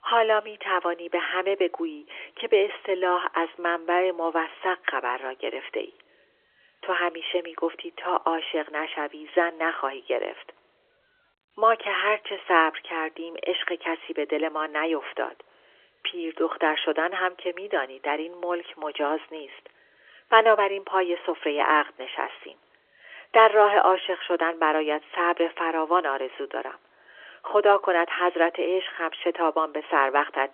حالا می توانی به همه بگویی که به اصطلاح از منبع موثق خبر را گرفته ای. تو همیشه می گفتی تا عاشق نشوی زن نخواهی گرفت. ما که هرچه صبر کردیم عشق کسی به دل ما نیفتاد. پیر دختر شدن هم که میدانی در این ملک مجاز نیست. بنابراین پای سفره عقد نشستیم. در راه عاشق شدن برایت صبر فراوان آرزو دارم. خدا کند حضرت عشق هم شتابان به سر وقتت